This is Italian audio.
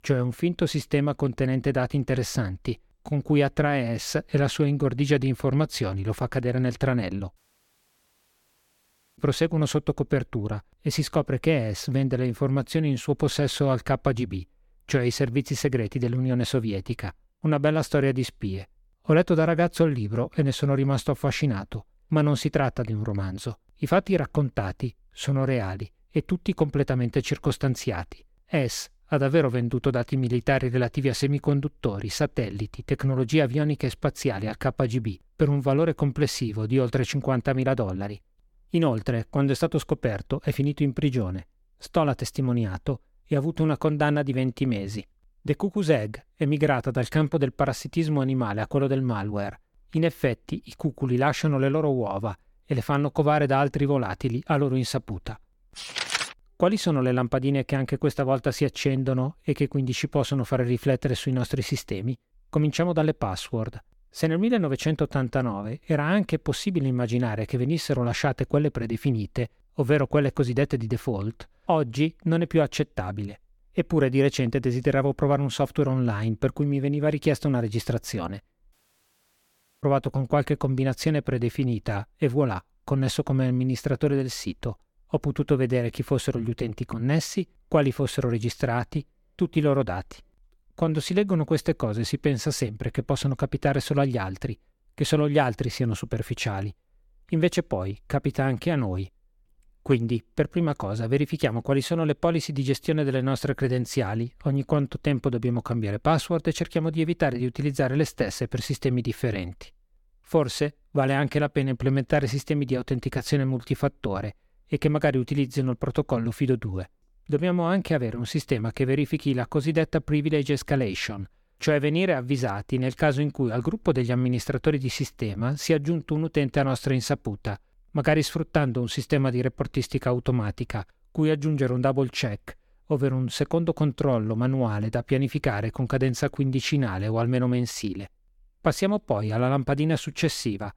cioè un finto sistema contenente dati interessanti con cui attrae S e la sua ingordigia di informazioni lo fa cadere nel tranello. proseguono sotto copertura e si scopre che S vende le informazioni in suo possesso al KGB, cioè i servizi segreti dell'Unione Sovietica. Una bella storia di spie. Ho letto da ragazzo il libro e ne sono rimasto affascinato. Ma non si tratta di un romanzo. I fatti raccontati sono reali e tutti completamente circostanziati. S ha davvero venduto dati militari relativi a semiconduttori, satelliti, tecnologie avioniche e spaziali a KGB per un valore complessivo di oltre 50 dollari. Inoltre, quando è stato scoperto, è finito in prigione. Stoll ha testimoniato e ha avuto una condanna di 20 mesi. The Cuckoo's Egg è migrata dal campo del parassitismo animale a quello del malware. In effetti, i cuculi lasciano le loro uova e le fanno covare da altri volatili a loro insaputa. Quali sono le lampadine che anche questa volta si accendono e che quindi ci possono fare riflettere sui nostri sistemi? Cominciamo dalle password. Se nel 1989 era anche possibile immaginare che venissero lasciate quelle predefinite, ovvero quelle cosiddette di default, oggi non è più accettabile. Eppure di recente desideravo provare un software online per cui mi veniva richiesta una registrazione. provato con qualche combinazione predefinita e voilà, connesso come amministratore del sito. Ho potuto vedere chi fossero gli utenti connessi, quali fossero registrati, tutti i loro dati. Quando si leggono queste cose si pensa sempre che possono capitare solo agli altri, che solo gli altri siano superficiali. Invece poi capita anche a noi. Quindi, per prima cosa, verifichiamo quali sono le polisi di gestione delle nostre credenziali, ogni quanto tempo dobbiamo cambiare password e cerchiamo di evitare di utilizzare le stesse per sistemi differenti. Forse vale anche la pena implementare sistemi di autenticazione multifattore. E che magari utilizzino il protocollo FIDO2. Dobbiamo anche avere un sistema che verifichi la cosiddetta privilege escalation, cioè venire avvisati nel caso in cui al gruppo degli amministratori di sistema sia aggiunto un utente a nostra insaputa, magari sfruttando un sistema di reportistica automatica. cui aggiungere un double check, ovvero un secondo controllo manuale da pianificare con cadenza quindicinale o almeno mensile. Passiamo poi alla lampadina successiva,